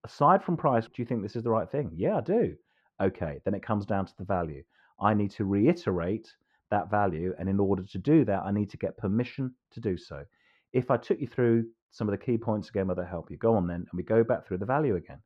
Aside from price, do you think this is the right thing? Yeah, I do. Okay, then it comes down to the value. I need to reiterate. That value, and in order to do that, I need to get permission to do so. If I took you through some of the key points again, whether I help you go on, then and we go back through the value again.